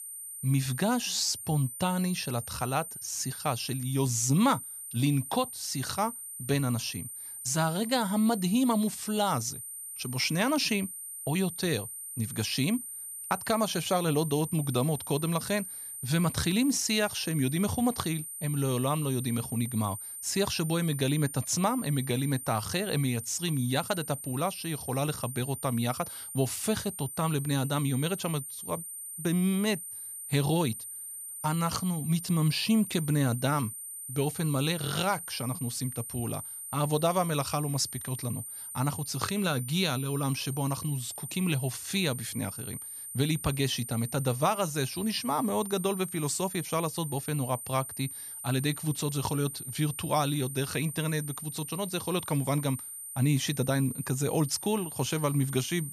מפגש ספונטני של התחלת שיחה, של יוזמה לנקוט שיחה בין אנשים? זה הרגע המדהים המופלא הזה, שבו שני אנשים או יותר נפגשים. עד כמה שאפשר ללא דעות מוקדמות קודם לכן, ומתחילים שיח שהם יודעים איך הוא מתחיל, הם לעולם לא יודעים איך הוא נגמר. שיח שבו הם מגלים את עצמם, הם מגלים את האחר, הם מייצרים יחד את הפעולה שיכולה לחבר אותם יחד, והופכת אותם לבני אדם. היא אומרת שם בצורה באמת הרואית, אנחנו מתממשים כבני אדם. באופן מלא רק כשאנחנו עושים את הפעולה. העבודה והמלאכה לא מספיקות לנו. אנחנו צריכים להגיע לעולם שבו אנחנו זקוקים להופיע בפני אחרים ולהיפגש איתם. את הדבר הזה, שהוא נשמע מאוד גדול ופילוסופי, אפשר לעשות באופן נורא פרקטי על ידי קבוצות זה יכול שיכולות וירטואליות, דרך האינטרנט וקבוצות שונות. זה יכול להיות כמובן גם, אני אישית עדיין כזה אולד סקול, חושב על מפגשים